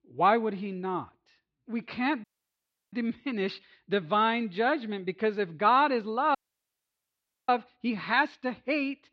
why would He not? We can't diminish divine judgment because if God is love, He has to hate